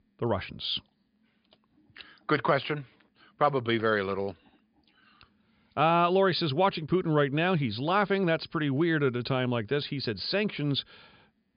the Russians. Good question. Probably very little. Uh, Laurie says, watching Putin right now, he's laughing. That's pretty weird at a time like this. He said sanctions,